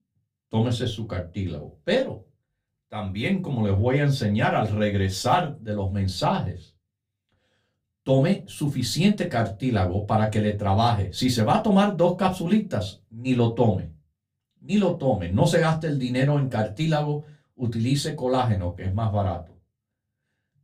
tómese su cartílago. Pero. También, como les voy a enseñar al regresar de los mensajes, tome suficiente cartílago para que le trabaje. Si se va a tomar dos capsulitas, ni lo tome. Ni lo tome. No se gaste el dinero en cartílago. Utilice colágeno, que es más barato.